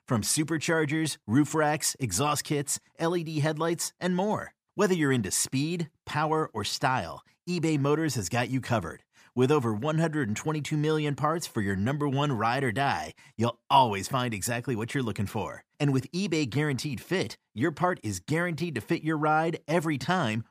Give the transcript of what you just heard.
from superchargers, roof racks, exhaust kits, LED headlights, and more. Whether you're into speed, power, or style, eBay Motors has got you covered. With over 122 million parts for your number one ride or die, you'll always find exactly what you're looking for. And with eBay Guaranteed Fit, your part is guaranteed to fit your ride every time